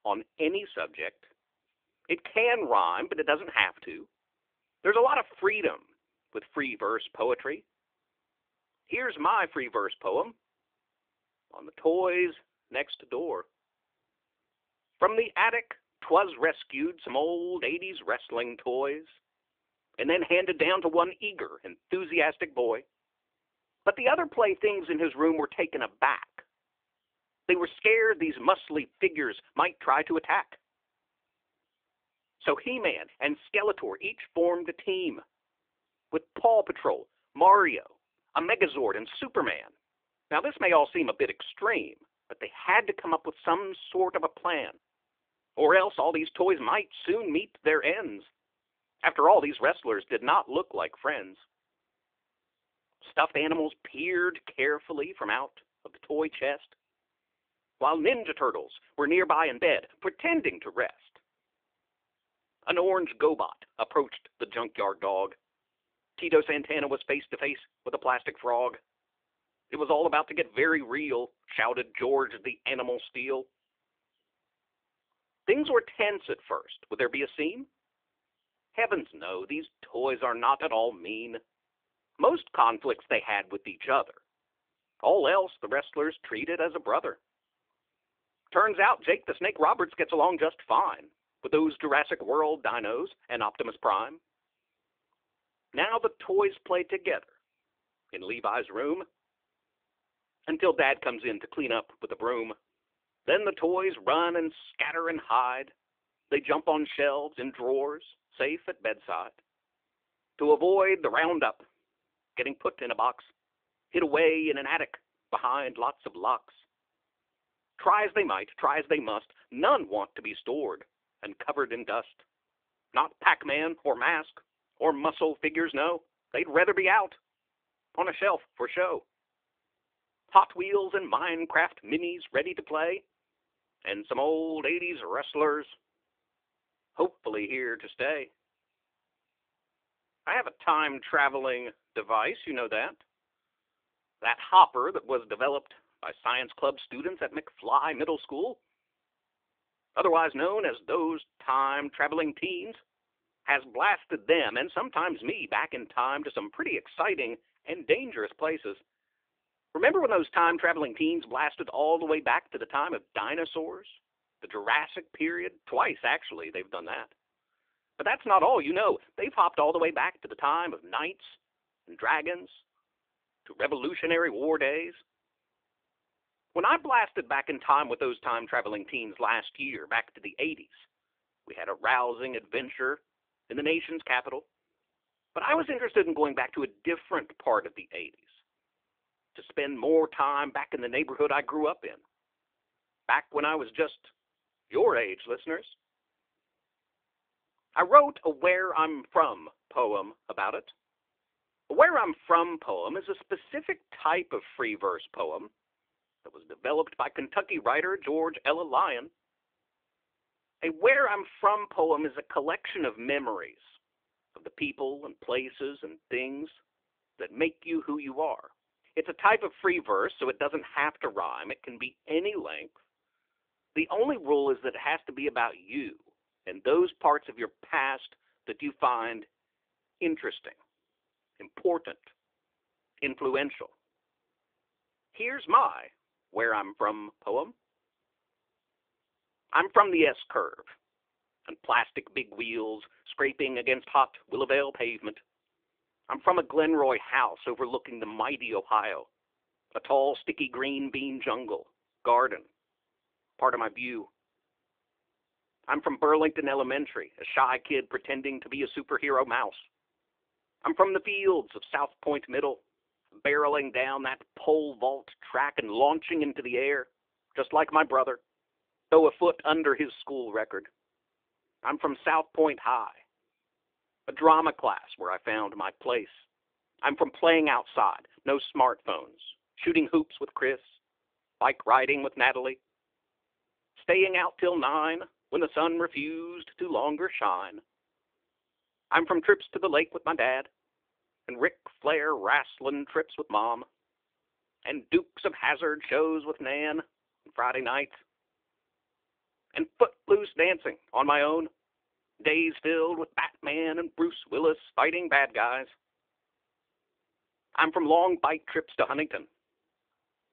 on any subject. It can rhyme, but it doesn't have to. There's a lot of freedom with free verse poetry. Here's my free verse poem on the toys next door. From the attic, Twas rescued some old 80s wrestling toys and then handed down to one eager, enthusiastic boy. But the other playthings in his room were taken aback. They were scared these muscly figures might try to attack. So He-Man and Skeletor each formed a team with Paw Patrol, Mario, a Megazord, and Superman. Now this may all seem a bit extreme, but they had to come up with some sort of a plan or else all these toys might soon meet their ends after all these wrestlers did not look like friends stuffed animals peered carefully from out of the toy chest while ninja turtles were nearby in bed pretending to rest an orange gobot approached the junkyard dog tito santana was face to face with a plastic frog it was all about to get very real shouted george the animal steel Things were tense at first. Would there be a scene? Heavens, no, these toys are not at all mean. Most conflicts they had with each other, all else the wrestlers treated as a brother. Turns out Jake the Snake Roberts gets along just fine with those Jurassic World dinos and Optimus Prime. Now the toys play together in Levi's room until Dad comes in to clean up with a broom. Then the toys run and scatter and hide. They jump on shelves, in drawers, safe at bedside. To avoid the roundup, getting put in a box, hid away in an attic behind lots of locks. Try as they might, try as they must, none want to be stored and covered in dust. Not Pac Man or Mask or muscle figures, no. They'd rather be out on a shelf for show. Hot Wheels and Minecraft minis ready to play, and some old 80s wrestlers hopefully here to stay. I have a time traveling device, you know that. That hopper that was developed by Science Club students at McFly Middle School, otherwise known as those time traveling teens, has blasted them and sometimes me back in time to some pretty exciting and dangerous places. Remember when those time traveling teens blasted all the way back to the time of dinosaurs? The Jurassic period? Twice, actually, they've done that. But that's not all, you know. They've hopped all the way back to the time of knights and dragons, to revolutionary war days. When I blasted back in time with those time traveling teens last year, back to the 80s, we had a rousing adventure in the nation's capital. But I was interested in going back to a different part of the 80s. To spend more time back in the neighborhood I grew up in, back when I was just your age, listeners. I wrote a Where I'm From poem about it. A Where I'm From poem is a specific type of free verse poem that was developed by Kentucky writer George Ella Lyon. A Where I'm From poem is a collection of memories of the people and places and things that make you who you are. It's a type of free verse, so it doesn't have to rhyme. It can be any length. The only rule is that it has to be about you and those parts of your past that you find interesting, important, influential. Here's my "Where I'm From" poem. I'm from the S curve, and plastic big wheels scraping against hot Willowvale pavement. I'm from a Glenroy house overlooking the mighty Ohio, a tall, sticky green bean jungle garden, part of my view. I'm from Burlington Elementary, a shy kid pretending to be a superhero mouse. I'm from the fields of South Point Middle, barreling down that pole vault track and launching into the air, just like my brother, though a foot under his school record. I'm from South Point High. A drama class where i found my place i'm from playing outside no smartphones shooting hoops with chris bike riding with natalie staying out till nine when the sun refused to longer shine i'm from trips to the lake with my dad and rick flair wrestling trips with mom and dukes of hazard shows with nan on friday nights and footloose dancing on my own. Days filled with Batman and Bruce Willis fighting bad guys. I'm from long bike trips to Huntington,